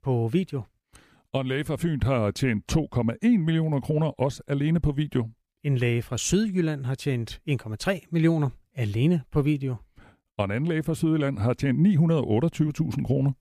på video. Og en læge fra Fyn har tjent 2,1 millioner kroner også alene på video. En læge fra Sydjylland har tjent 1,3 millioner alene på video. Og en anden læge fra Sydjylland har tjent 928.000 kroner.